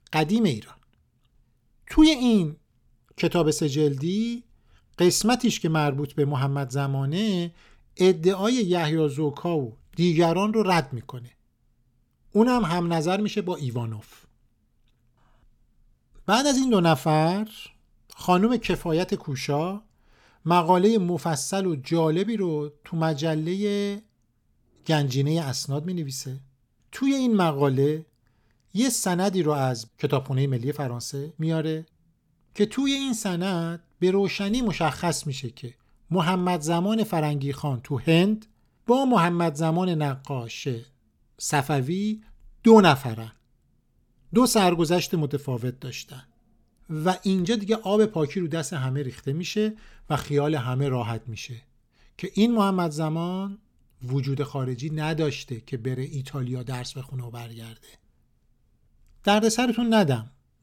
قدیم ایران توی این کتاب سجلدی قسمتیش که مربوط به محمد زمانه ادعای زوکا و دیگران رو رد میکنه اونم هم, هم نظر میشه با ایوانوف بعد از این دو نفر خانم کفایت کوشا مقاله مفصل و جالبی رو تو مجله گنجینه اسناد می نویسه توی این مقاله یه سندی رو از کتابخونه ملی فرانسه میاره که توی این سند به روشنی مشخص میشه که محمد زمان فرنگی خان تو هند با محمد زمان نقاش صفوی دو نفرن. دو سرگذشت متفاوت داشتن و اینجا دیگه آب پاکی رو دست همه ریخته میشه و خیال همه راحت میشه که این محمد زمان وجود خارجی نداشته که بره ایتالیا درس بخونه و, و برگرده درد سرتون ندم